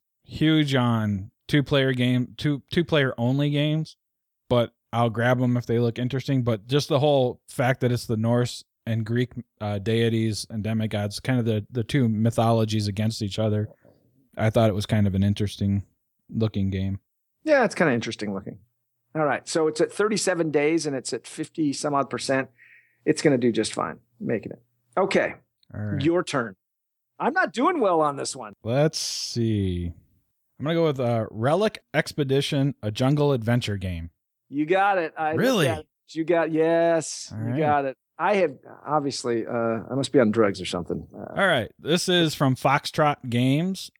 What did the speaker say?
huge on two-player game two two-player only games but i'll grab them if they look interesting but just the whole fact that it's the norse and greek uh, deities and demigods kind of the the two mythologies against each other i thought it was kind of an interesting looking game yeah it's kind of interesting looking all right so it's at 37 days and it's at 50 some odd percent it's gonna do just fine making it okay all right. your turn i'm not doing well on this one let's see i'm gonna go with a uh, relic expedition a jungle adventure game you got it i really got it. you got yes right. you got it I have obviously uh, I must be on drugs or something. Uh, All right, this is from Foxtrot Games,